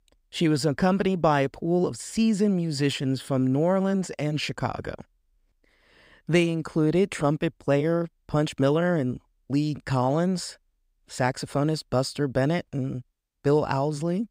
she was accompanied by a pool of seasoned musicians from new orleans and chicago. They included trumpet player Punch Miller and Lee Collins, saxophonist Buster Bennett and Bill Owsley,